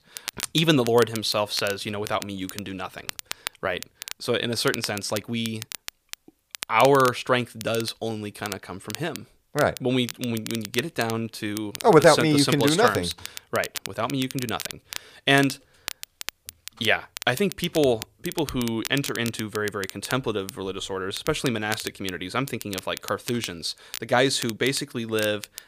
even the Lord Himself says, you know, without me, you can do nothing, right? So in a certain sense, like we, our strength does only kind of come from Him, right? When we, when, when, you get it down to, oh, without the, me, the you simplest can do terms. nothing, right? Without me, you can do nothing, and yeah. I think people people who enter into very, very contemplative religious orders, especially monastic communities, I'm thinking of like Carthusians, the guys who basically live